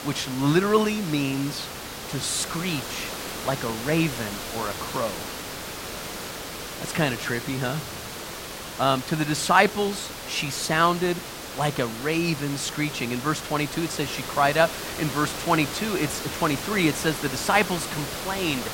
which literally means to screech like a raven or a crow that's kind of trippy huh um, to the disciples she sounded like a raven screeching in verse 22 it says she cried out in verse 22 it's 23 it says the disciples complained